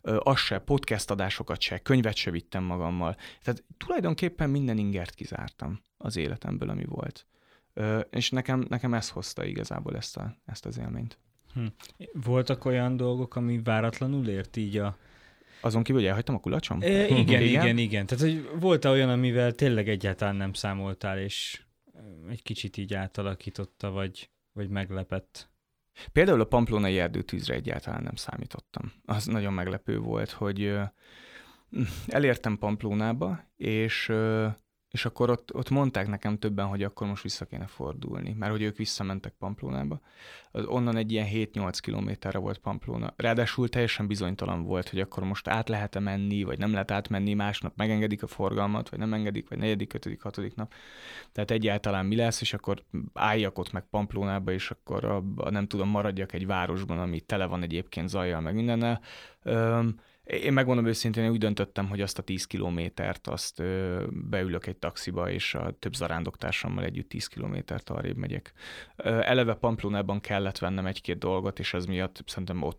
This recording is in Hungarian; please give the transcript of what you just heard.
Azt se podcast adásokat se, könyvet se vittem magammal. Tehát tulajdonképpen minden ingert kizártam az életemből, ami volt. Ö, és nekem, nekem ez hozta igazából ezt, a, ezt az élményt. Hm. Voltak olyan dolgok, ami váratlanul ért így a. Azon kívül, hogy elhagytam a kulacsom? É, igen, hm, igen, igen, igen. Tehát, hogy volt-e olyan, amivel tényleg egyáltalán nem számoltál, és egy kicsit így átalakította, vagy, vagy meglepett? Például a Pamplónai Erdőtűzre egyáltalán nem számítottam. Az nagyon meglepő volt, hogy ö, elértem Pamplónába, és ö, és akkor ott, ott mondták nekem többen, hogy akkor most vissza kéne fordulni, mert hogy ők visszamentek Pamplónába. az Onnan egy ilyen 7-8 kilométerre volt Pamplóna. Ráadásul teljesen bizonytalan volt, hogy akkor most át lehet-e menni, vagy nem lehet átmenni, másnap megengedik a forgalmat, vagy nem engedik, vagy negyedik, ötödik, hatodik nap. Tehát egyáltalán mi lesz, és akkor álljak ott meg Pamplónába, és akkor a, a nem tudom, maradjak egy városban, ami tele van egyébként zajjal meg mindennel, Üm, én megmondom őszintén, én úgy döntöttem, hogy azt a 10 kilométert, azt beülök egy taxiba, és a több zarándoktársammal együtt 10 kilométert arrébb megyek. eleve Pamplónában kellett vennem egy-két dolgot, és ez miatt szerintem ott